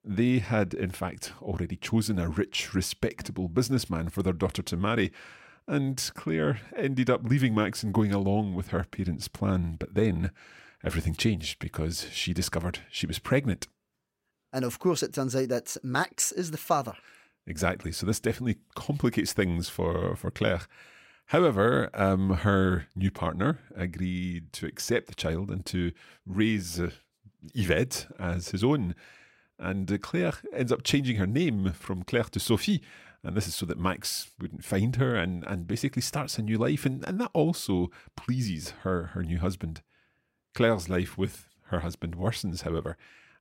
They had, in fact, already chosen a rich, respectable businessman for their daughter to marry. And Claire ended up leaving Max and going along with her parents' plan. But then everything changed because she discovered she was pregnant. And of course, it turns out that Max is the father. Exactly. So this definitely complicates things for, for Claire. However, um, her new partner agreed to accept the child and to raise uh, Yvette as his own. And uh, Claire ends up changing her name from Claire to Sophie. And this is so that Max wouldn't find her and, and basically starts a new life. And, and that also pleases her, her new husband. Claire's life with her husband worsens, however.